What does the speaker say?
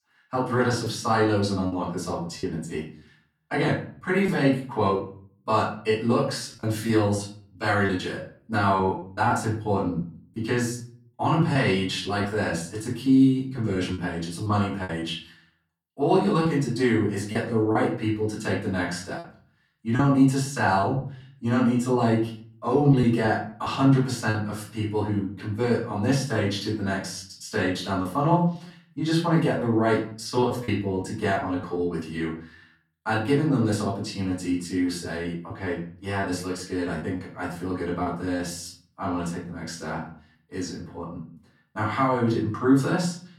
helped rid us of silos and unlock this opportunity." Again, pretty vague quote, but it looks and feels very legit. Now that's important, because on a page like this, it's a key conversion page, It's a money page. All you're looking to do is get the right people to take the next step you don't need to sell, you don't need to like only get 100% of people who convert on this stage to the next stage down the funnel. you just want to get the right sort of people to get on a call with you and giving them this opportunity to say, okay, yeah, this looks good. i think i feel good about this. i want to take the next step is important. now, how i would improve this